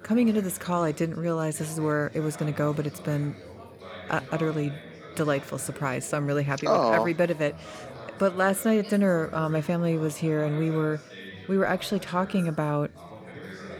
coming into this call, I didn't realize this is where it was going to go. But it's been a utterly delightful surprise. So I'm really happy with oh. every bit of it. But last night at dinner, uh, my family was here, and we were, we were actually talking about